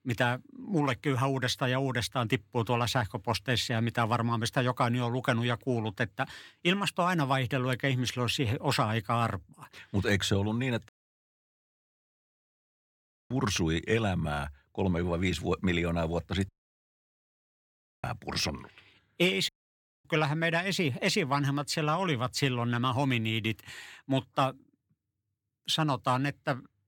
mitä mulle kyllä uudestaan ja uudestaan tippuu tuolla sähköposteissa ja mitä varmaan mistä jokainen on lukenut ja kuullut, että ilmasto on aina vaihdellut eikä ihmisillä ole siihen osa aika arvaa. Mutta eikö se ollut niin, että pursui elämää 3-5 miljoonaa vuotta sitten, ihmiselämää pursonnut. Ei se pursonnut. Kyllähän meidän esi, esivanhemmat siellä olivat silloin nämä hominiidit, mutta sanotaan, että